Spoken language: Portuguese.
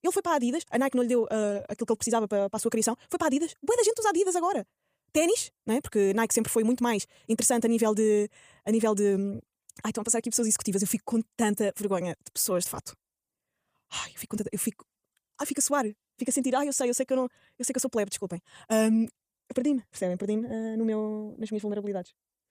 ele foi para a Adidas, a Nike não lhe deu uh, aquilo que ele precisava para, para a sua criação, foi para a Adidas, boa da gente usa Adidas agora. Ténis, não é? porque Nike sempre foi muito mais interessante a nível de a nível estão de... a passar aqui pessoas executivas. Eu fico com tanta vergonha de pessoas de fato. Ai, eu fico. Com tanta... eu fico... Ai, eu fico a suar fico a sentir, ai eu sei, eu sei que eu não. Eu sei que eu sou plebe, desculpem. Um, perdi-me, percebem? Perdi-me uh, no meu, nas minhas vulnerabilidades.